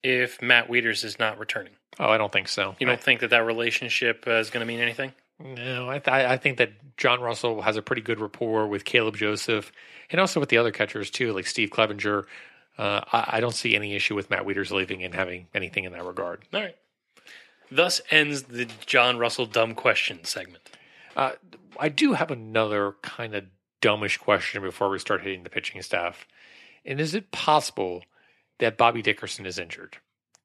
if Matt Weiders is not returning, oh, I don't think so. You right. don't think that that relationship uh, is going to mean anything? No, I, th- I think that John Russell has a pretty good rapport with Caleb Joseph and also with the other catchers, too, like Steve Clevenger. Uh, I-, I don't see any issue with Matt Weiders leaving and having anything in that regard. All right. Thus ends the John Russell dumb question segment. Uh, I do have another kind of dumbish question before we start hitting the pitching staff. And is it possible? That Bobby Dickerson is injured.